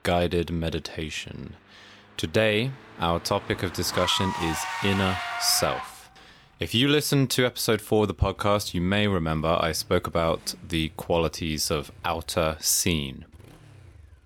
guided meditation. Today, our topic of discussion is inner self. If you listened to episode four of the podcast, you may remember I spoke about the qualities of outer scene,